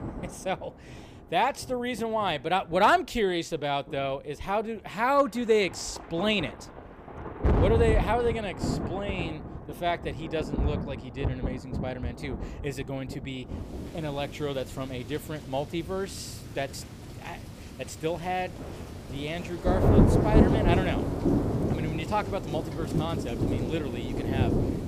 so that's the reason why. But I, what I'm curious about though is how do how do they explain it? What are they how are they going to explain the fact that he doesn't look like he did in Amazing Spider-Man 2? Is it going to be an Electro that's from a different multiverse that's that still had the Andrew Garfield Spider-Man? I don't know. I mean, when you talk about the multiverse concept, I mean literally you can have